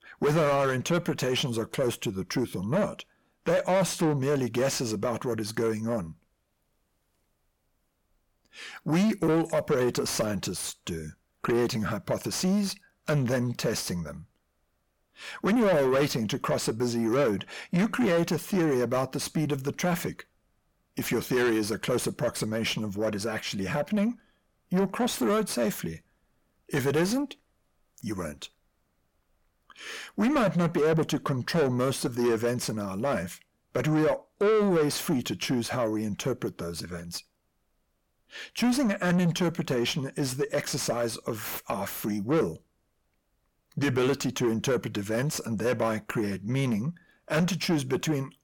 Whether our interpretations are close to the truth or not, they are still merely guesses about what is going on. We all operate as scientists do, creating hypotheses and then testing them. When you are waiting to cross a busy road, you create a theory about the speed of the traffic. If your theory is a close approximation of what is actually happening, You'll cross the road safely. If it isn't, you won't. We might not be able to control most of the events in our life, but we are always free to choose how we interpret those events. Choosing an interpretation is the exercise of our free will. The ability to interpret events and thereby create meaning, and to choose between